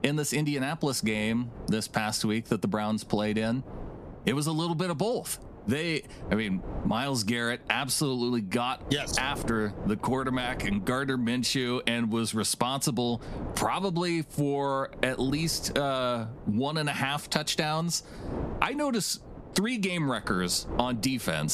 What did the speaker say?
in this Indianapolis game this past week that the Browns played in, it was a little bit of both. They, I mean, Miles Garrett absolutely got yes. after the quarterback and Gardner Minshew and was responsible probably for at least uh, one and a half touchdowns. I noticed three game wreckers on